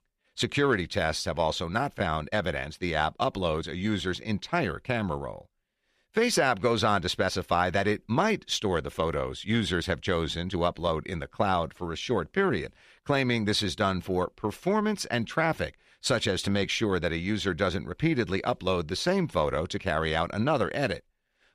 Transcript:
security tests have also not found evidence the app uploads a user's entire camera roll. FaceApp goes on to specify that it might store the photos users have chosen to upload in the cloud for a short period, claiming this is done for performance and traffic, such as to make sure that a user doesn't repeatedly upload the same photo to carry out another edit.